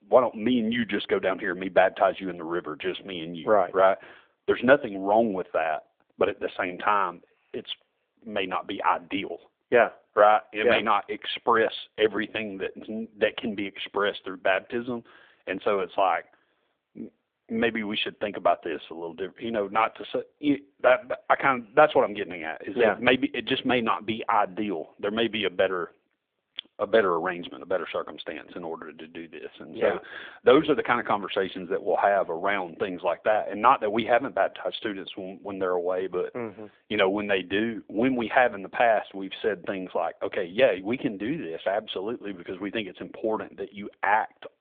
why don't me and you just go down here and me baptize you in the river just me and you right right there's nothing wrong with that but at the same time it's may not be ideal yeah right it yeah. may not express everything that that can be expressed through baptism and so it's like maybe we should think about this a little different you know not to say you, that, that I kind of that's what I'm getting at is yeah. that maybe it just may not be ideal there may be a better a better arrangement a better circumstance in order to do this and so yeah. those are the kind of conversations that we'll have around things like that and not that we haven't baptized students when, when they're away but mm-hmm. you know when they do when we have in the past we've said things like okay yeah we can do this absolutely because we think it's important that you act